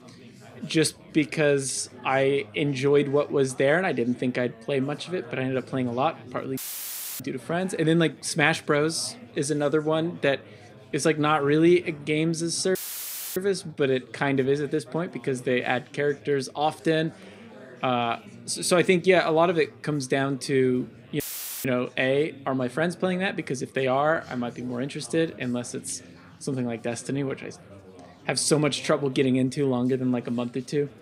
just because I enjoyed what was there, and I didn't think I'd play much of it, but I ended up playing a lot, partly due to friends. And then like Smash Bros is another one that is like not really a games as service, but it kind of is at this point because they add characters often. Uh, so, so I think yeah, a lot of it comes down to you know a are my friends playing that? Because if they are, I might be more interested. Unless it's something like Destiny, which I have so much trouble getting into longer than like a month or two.